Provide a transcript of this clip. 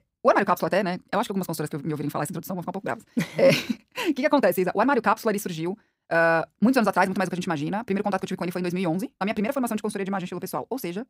o armário cápsula, até, né? Eu acho que algumas consultoras que me ouvirem falar essa introdução vão ficar um pouco bravas. É, o que, que acontece, Isa? O armário cápsula ali surgiu. Uh, Muitos anos atrás, muito mais do que a gente imagina. O Primeiro contato que eu tive com ele foi em 2011, Na minha primeira formação de consultoria de imagem estilo pessoal. Ou seja,